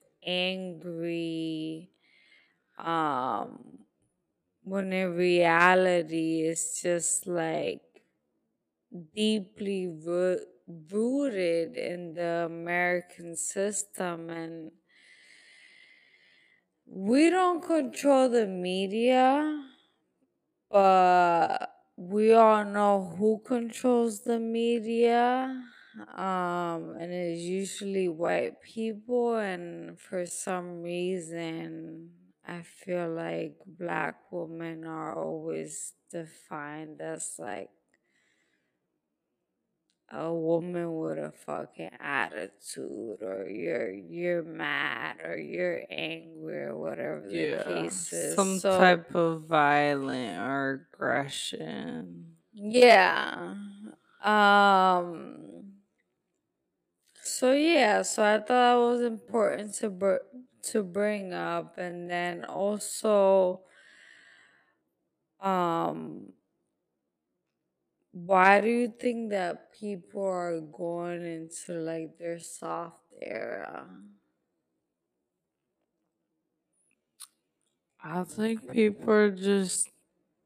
angry um when in reality it's just like deeply rooted in the american system and we don't control the media, but we all know who controls the media. Um, and it's usually white people and for some reason I feel like black women are always defined as like a woman with a fucking attitude or you're you're mad or you're angry or whatever yeah, the case is. Some so, type of violent or aggression. Yeah. Um, so yeah, so I thought that was important to br- to bring up and then also um, why do you think that people are going into like their soft era? I think people are just